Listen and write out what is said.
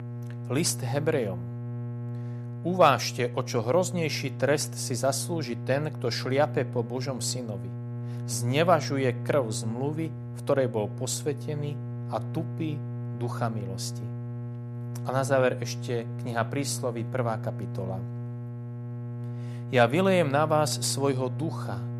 List Hebrejom. Uvážte, o čo hroznejší trest si zaslúži ten, kto šliape po Božom synovi. Znevažuje krv zmluvy, v ktorej bol posvetený a tupí ducha milosti. A na záver ešte kniha Príslovy, prvá kapitola. Ja vylejem na vás svojho ducha,